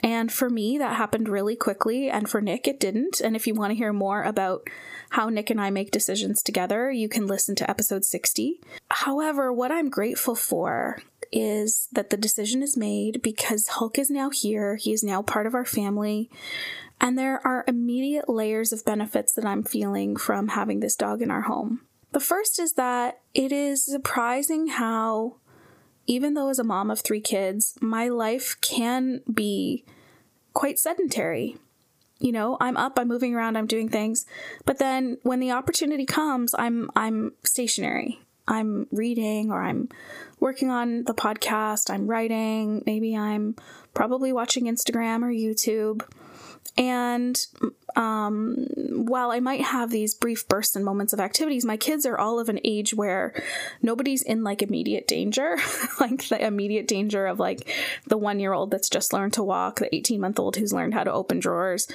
And for me, that happened really quickly, and for Nick, it didn't. And if you want to hear more about how Nick and I make decisions together, you can listen to episode 60. However, what I'm grateful for is that the decision is made because Hulk is now here, he is now part of our family, and there are immediate layers of benefits that I'm feeling from having this dog in our home the first is that it is surprising how even though as a mom of three kids my life can be quite sedentary you know i'm up i'm moving around i'm doing things but then when the opportunity comes i'm i'm stationary i'm reading or i'm working on the podcast i'm writing maybe i'm probably watching instagram or youtube and um while i might have these brief bursts and moments of activities my kids are all of an age where nobody's in like immediate danger like the immediate danger of like the one year old that's just learned to walk the 18 month old who's learned how to open drawers